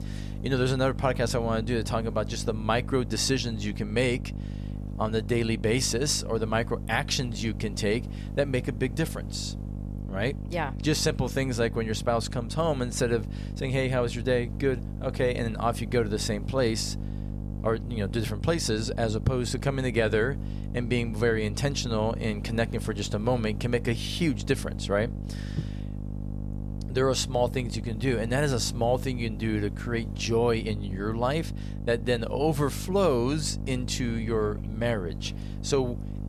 You know, there's another podcast I want to do that talking about just the micro decisions you can make on a daily basis or the micro actions you can take that make a big difference, right? Yeah. Just simple things like when your spouse comes home, instead of saying, Hey, how was your day? Good. Okay. And then off you go to the same place. Or, you know, to different places as opposed to coming together and being very intentional and in connecting for just a moment can make a huge difference, right? There are small things you can do, and that is a small thing you can do to create joy in your life that then overflows into your marriage. So,